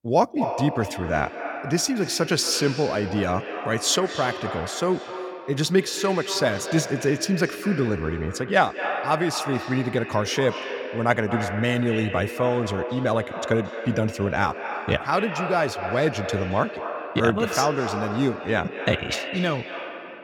walk me deeper through that. This seems like such a simple idea, right? So practical. So it just makes so much sense. This, it, it seems like food delivery to me. It's like, yeah, obviously if we need to get a car shipped, we're not going to do this manually by phones or email. Like it's going to be done through an app. Yeah. How did you guys wedge into the market Yeah, the founders? And then you, yeah. Hey, you know.